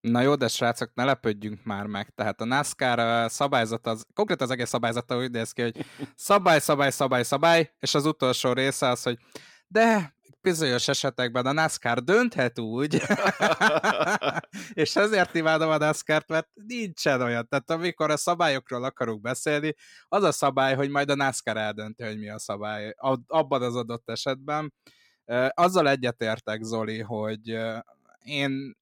Na jó, de srácok, ne lepődjünk már meg. Tehát a NASCAR szabályzata, az, konkrét az egész szabályzata úgy néz ki, hogy szabály, szabály, szabály, szabály, szabály és az utolsó része az, hogy de bizonyos esetekben a NASCAR dönthet úgy, és ezért imádom a NASCAR-t, mert nincsen olyan. Tehát amikor a szabályokról akarunk beszélni, az a szabály, hogy majd a NASCAR eldönti, hogy mi a szabály abban az adott esetben. Azzal egyetértek, Zoli, hogy én,